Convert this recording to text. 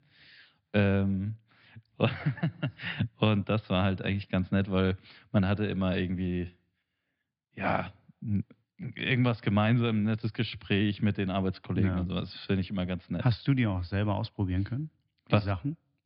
Ähm, und das war halt eigentlich ganz nett, weil man hatte immer irgendwie ja irgendwas gemeinsam, ein nettes Gespräch mit den Arbeitskollegen ja. und sowas. Finde ich immer ganz nett. Hast du die auch selber ausprobieren können, die was Sachen?